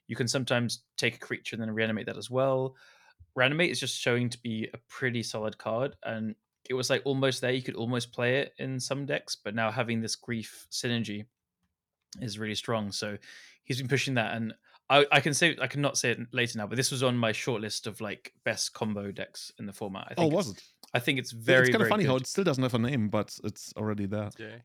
You can sometimes take a creature and then reanimate that as well. Reanimate is just showing to be a pretty solid card. And it was like almost there. You could almost play it in some decks, but now having this grief synergy is really strong. So he's been pushing that and I I can say I cannot say it later now, but this was on my short list of like best combo decks in the format. I oh, think was it wasn't. I think it's very. It's kind very of funny good. how it still doesn't have a name, but it's already there.